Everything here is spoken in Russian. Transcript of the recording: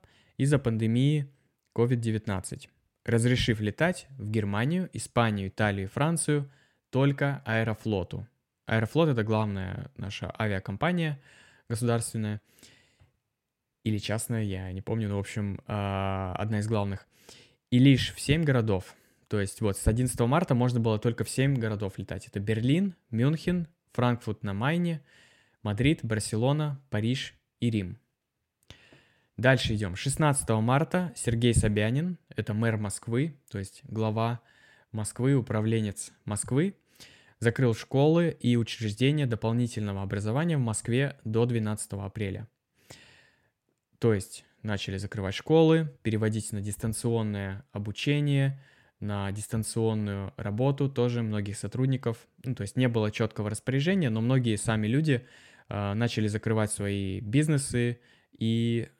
из-за пандемии COVID-19, разрешив летать в Германию, Испанию, Италию и Францию только Аэрофлоту. Аэрофлот ⁇ это главная наша авиакомпания государственная или частная, я не помню, но в общем, одна из главных. И лишь в 7 городов. То есть вот с 11 марта можно было только в 7 городов летать. Это Берлин, Мюнхен, Франкфурт на Майне, Мадрид, Барселона, Париж и Рим. Дальше идем. 16 марта Сергей Собянин, это мэр Москвы, то есть глава Москвы, управленец Москвы, закрыл школы и учреждения дополнительного образования в Москве до 12 апреля. То есть начали закрывать школы, переводить на дистанционное обучение, на дистанционную работу тоже многих сотрудников. Ну, то есть не было четкого распоряжения, но многие сами люди э, начали закрывать свои бизнесы и